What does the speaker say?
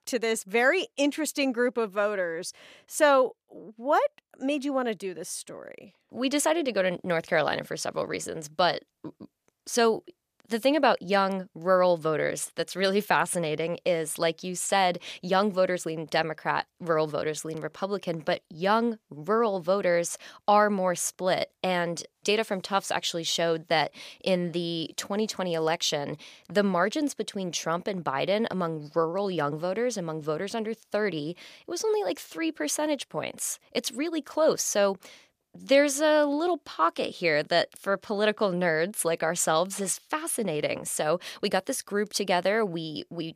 to this very interesting group of voters. So, what made you want to do this story? We decided to go to North Carolina for several reasons. But so, the thing about young rural voters that's really fascinating is like you said young voters lean democrat rural voters lean republican but young rural voters are more split and data from Tufts actually showed that in the 2020 election the margins between Trump and Biden among rural young voters among voters under 30 it was only like 3 percentage points it's really close so there's a little pocket here that for political nerds like ourselves is fascinating. So we got this group together. We, we